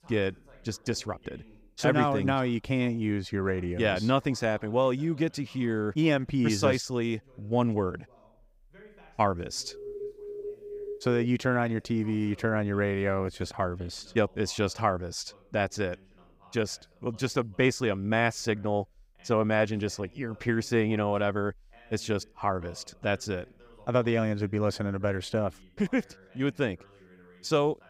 get just disrupted. So Everything. Now, now you can't use your radio. Yeah, nothing's happening. Well, you get to hear EMP precisely just- one word harvest. So that you turn on your TV, you turn on your radio, it's just harvest. Yep, it's just harvest. That's it. Just well just a basically a mass signal. So imagine just like ear piercing, you know, whatever. It's just harvest. That's it. I thought the aliens would be listening to better stuff. you would think. So,